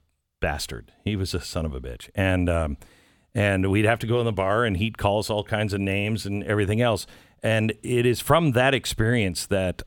bastard. He was a son of a bitch, and um, and we'd have to go in the bar, and he'd call us all kinds of names and everything else. And it is from that experience that